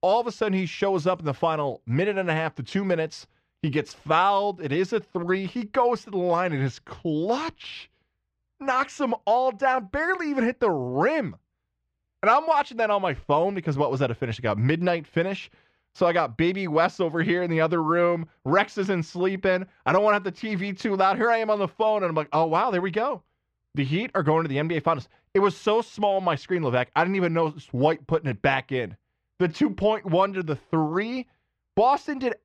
All of a sudden, he shows up in the final minute and a half to two minutes. He gets fouled. It is a three. He goes to the line in his clutch, knocks them all down, barely even hit the rim. And I'm watching that on my phone because what was that a finish? It got midnight finish. So I got baby Wes over here in the other room. Rex isn't sleeping. I don't want to have the TV too loud. Here I am on the phone and I'm like, oh, wow, there we go. The Heat are going to the NBA Finals. It was so small on my screen, LeVac. I didn't even notice White putting it back in. The 2.1 to the 3. Boston did